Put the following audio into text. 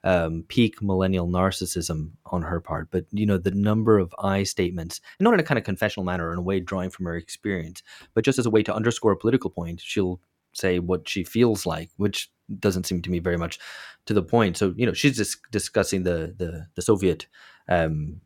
um, peak millennial narcissism on her part but you know the number of I statements and not in a kind of confessional manner or in a way drawing from her experience but just as a way to underscore a political point she'll say what she feels like, which doesn't seem to me very much to the point. So you know she's just dis- discussing the the, the Soviet um,